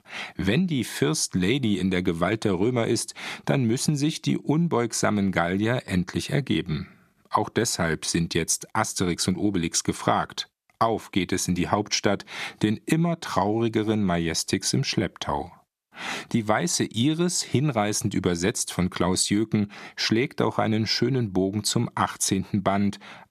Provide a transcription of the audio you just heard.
Wenn die First Lady in der Gewalt der Römer ist, dann müssen sich die unbeugsamen Gallier endlich ergeben. Auch deshalb sind jetzt Asterix und Obelix gefragt. Auf geht es in die Hauptstadt, den immer traurigeren Majestix im Schlepptau. Die weiße Iris, hinreißend übersetzt von Klaus Jöken, schlägt auch einen schönen Bogen zum 18. Band,